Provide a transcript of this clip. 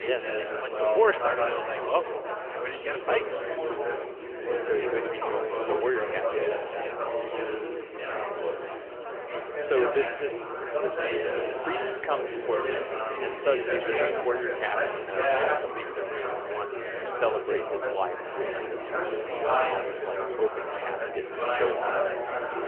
Yes. And then when the war started, it was like, well, everybody's got to fight. And so he he joined the warrior cast at that point. Yeah. Yeah. So, so this, he, this this this priest becomes warrior. And suddenly, this warrior caste uh, elite Narun wants to celebrate his life with this almost like open casket show off, uh,